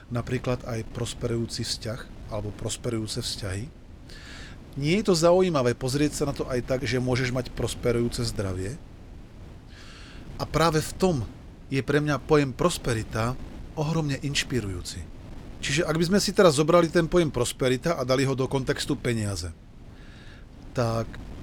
napríklad aj prosperujúci vzťah alebo prosperujúce vzťahy. Nie je to zaujímavé pozrieť sa na to aj tak, že môžeš mať prosperujúce zdravie? A práve v tom je pre mňa pojem prosperita ohromne inšpirujúci. Čiže ak by sme si teraz zobrali ten pojem prosperita a dali ho do kontextu peniaze, tak